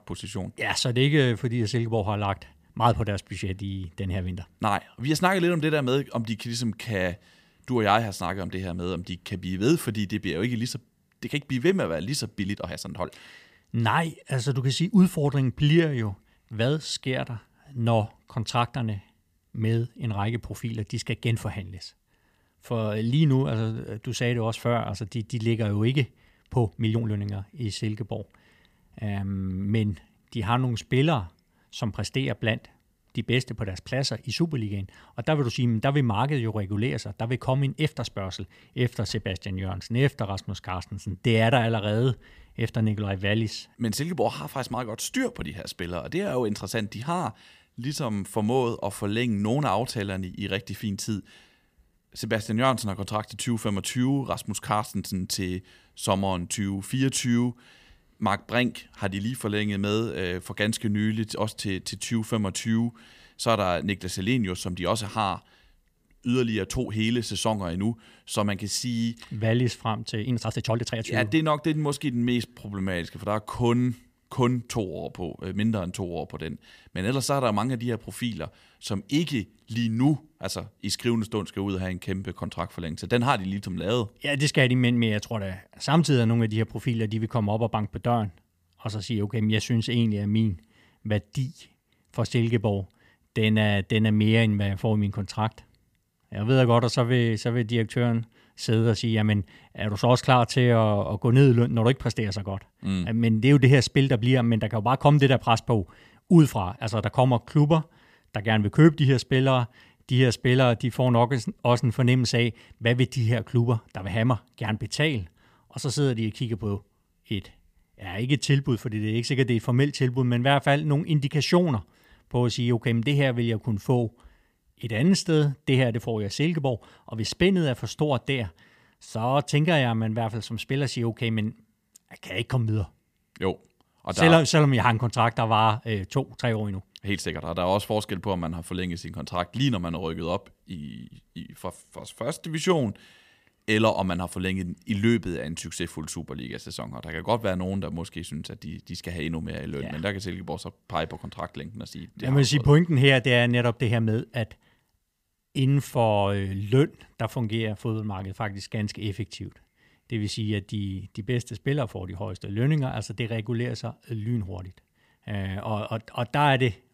position. Ja, så er det er ikke fordi, at Silkeborg har lagt meget på deres budget i den her vinter. Nej, og vi har snakket lidt om det der med, om de kan ligesom kan, du og jeg har snakket om det her med, om de kan blive ved, fordi det, bliver jo ikke lige så, det kan ikke blive ved med at være lige så billigt at have sådan et hold. Nej, altså du kan sige, at udfordringen bliver jo, hvad sker der, når kontrakterne med en række profiler, de skal genforhandles. For lige nu, altså, du sagde det jo også før, altså de, de, ligger jo ikke på millionlønninger i Silkeborg. Um, men de har nogle spillere, som præsterer blandt de bedste på deres pladser i Superligaen. Og der vil du sige, at der vil markedet jo regulere sig. Der vil komme en efterspørgsel efter Sebastian Jørgensen, efter Rasmus Carstensen. Det er der allerede efter Nikolaj Wallis. Men Silkeborg har faktisk meget godt styr på de her spillere, og det er jo interessant. De har ligesom formået at forlænge nogle af aftalerne i rigtig fin tid. Sebastian Jørgensen har kontrakt til 2025, Rasmus Carstensen til sommeren 2024. Mark Brink har de lige forlænget med for ganske nyligt, også til, til 2025. Så er der Niklas Selenius, som de også har yderligere to hele sæsoner endnu, så man kan sige... Valges frem til 31. 12. 23. Ja, det er nok det er måske den mest problematiske, for der er kun kun to år på, mindre end to år på den. Men ellers så er der mange af de her profiler, som ikke lige nu, altså i skrivende stund, skal ud og have en kæmpe kontraktforlængelse. Den har de lige som lavet. Ja, det skal de mænd med, jeg tror da. Samtidig er nogle af de her profiler, de vil komme op og bank på døren, og så sige, okay, men jeg synes egentlig, at min værdi for Silkeborg, den er, den er mere end hvad jeg får i min kontrakt. Jeg ved godt, og så vil, så vil direktøren sidde og sige, jamen, er du så også klar til at, at gå ned i løn, når du ikke præsterer så godt? Mm. Men det er jo det her spil, der bliver, men der kan jo bare komme det der pres på ud fra. Altså, der kommer klubber, der gerne vil købe de her spillere. De her spillere, de får nok også en fornemmelse af, hvad vil de her klubber, der vil have mig, gerne betale? Og så sidder de og kigger på et, ja, ikke et tilbud, for det er ikke sikkert, det er et formelt tilbud, men i hvert fald nogle indikationer på at sige, okay, men det her vil jeg kunne få et andet sted, det her, det får jeg i Selkeborg, og hvis spændet er for stort der, så tænker jeg, at man i hvert fald som spiller siger okay, men jeg kan ikke komme videre. Jo, og der, selvom, selvom jeg har en kontrakt, der var øh, to tre år endnu. Helt sikkert, og der er også forskel på, om man har forlænget sin kontrakt lige når man er rykket op i, i for, for første division, eller om man har forlænget den i løbet af en succesfuld Superliga-sæson. Og der kan godt være nogen, der måske synes, at de, de skal have endnu mere i løn, ja. men der kan Silkeborg så pege på kontraktlængden og sige. Men at ja, sige, pointen her, det er netop det her med, at inden for løn, der fungerer fodboldmarkedet faktisk ganske effektivt. Det vil sige, at de, de bedste spillere får de højeste lønninger, altså det regulerer sig lynhurtigt. Og, og, og der er det,